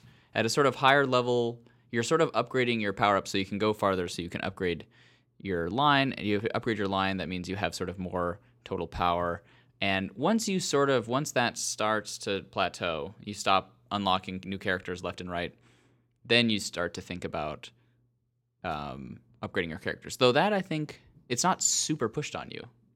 At a sort of higher level, you're sort of upgrading your power ups so you can go farther, so you can upgrade your line. And you upgrade your line, that means you have sort of more. Total power. And once you sort of, once that starts to plateau, you stop unlocking new characters left and right, then you start to think about um, upgrading your characters. Though that, I think, it's not super pushed on you.